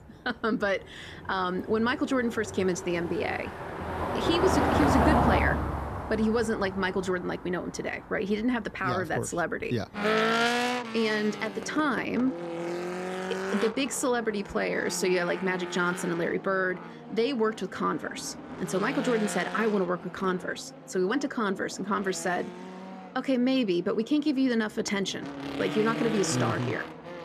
but um, when Michael Jordan first came into the NBA, he was a, he was a good player, but he wasn't like Michael Jordan like we know him today, right? He didn't have the power yeah, of, of that course. celebrity. Yeah. And at the time, the big celebrity players, so you yeah, like Magic Johnson and Larry Bird, they worked with Converse. And so Michael Jordan said, I want to work with Converse. So we went to Converse. And Converse said, Okay, maybe, but we can't give you enough attention. Like you're not going to be a star mm-hmm. here.